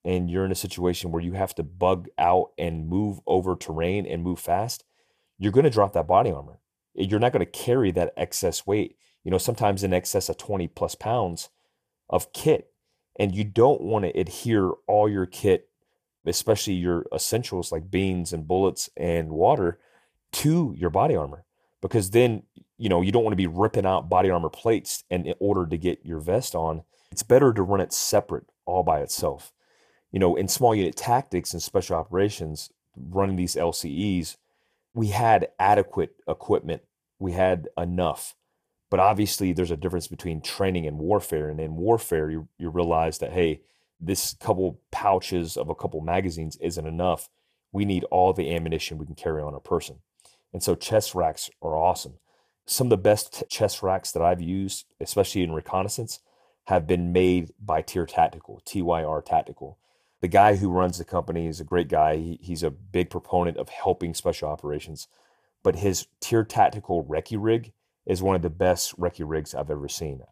and you're in a situation where you have to bug out and move over terrain and move fast, you're going to drop that body armor. You're not going to carry that excess weight, you know, sometimes in excess of 20 plus pounds of kit. And you don't want to adhere all your kit. Especially your essentials like beans and bullets and water to your body armor, because then you know you don't want to be ripping out body armor plates in order to get your vest on. It's better to run it separate all by itself. You know, in small unit tactics and special operations, running these LCEs, we had adequate equipment, we had enough. But obviously, there's a difference between training and warfare, and in warfare, you, you realize that hey. This couple pouches of a couple magazines isn't enough. We need all the ammunition we can carry on our person. And so chess racks are awesome. Some of the best t- chess racks that I've used, especially in reconnaissance, have been made by Tier Tactical, TYR Tactical. The guy who runs the company is a great guy. He, he's a big proponent of helping special operations, but his Tier Tactical Recce Rig is one of the best recce rigs I've ever seen.